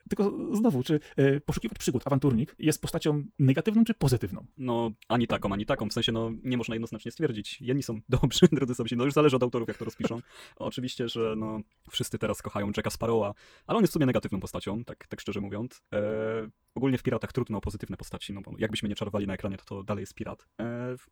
tylko znowu, czy e, poszukiwacz przygód, awanturnik, jest postacią negatywną, czy pozytywną? No... Ani taką, ani taką, w sensie no nie można jednoznacznie stwierdzić, jedni są dobrzy, drudzy sobie. no już zależy od autorów jak to rozpiszą. Oczywiście, że no, wszyscy teraz kochają Jacka Sparrowa, ale on jest w sumie negatywną postacią, tak, tak szczerze mówiąc. Eee, ogólnie w Piratach trudno o pozytywne postaci, no bo jakbyśmy nie czarowali na ekranie, to to dalej jest Pirat.